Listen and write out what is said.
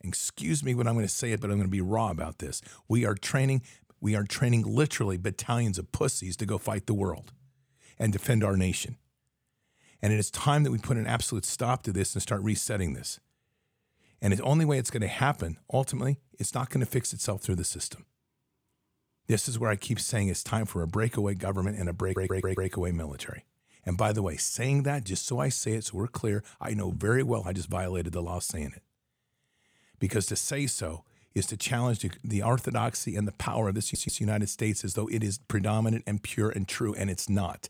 excuse me when I'm going to say it but I'm going to be raw about this. We are training, we are training literally battalions of pussies to go fight the world and defend our nation. And it is time that we put an absolute stop to this and start resetting this. And the only way it's going to happen ultimately, it's not going to fix itself through the system. This is where I keep saying it's time for a breakaway government and a breakaway military. And by the way, saying that, just so I say it, so we're clear, I know very well I just violated the law saying it. Because to say so is to challenge the orthodoxy and the power of this United States as though it is predominant and pure and true, and it's not.